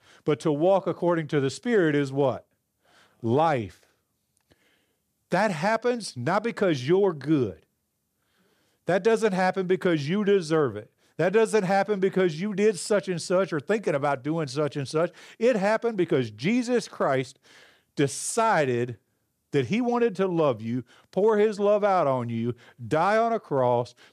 But to walk according to the Spirit is what? Life. That happens not because you're good. That doesn't happen because you deserve it. That doesn't happen because you did such and such or thinking about doing such and such. It happened because Jesus Christ decided. That he wanted to love you, pour his love out on you, die on a cross